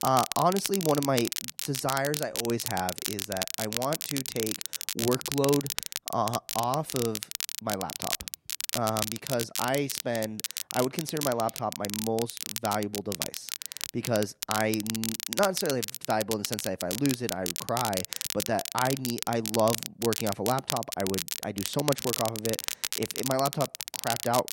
Uh, honestly, one of my desires I always have is that I want to take workload uh, off of my laptop um, because I spend I would consider my laptop my most valuable device because I not necessarily valuable in the sense that if I lose it I would cry but that I need I love working off a laptop I would I do so much work off of it if my laptop crapped out